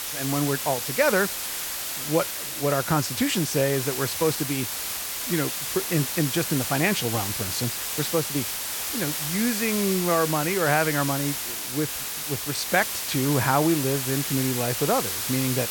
And when we're all together. What what our constitutions say is that we're supposed to be, you know, in, in just in the financial realm. For instance, we're supposed to be, you know, using our money or having our money with with respect to how we live in community life with others. Meaning that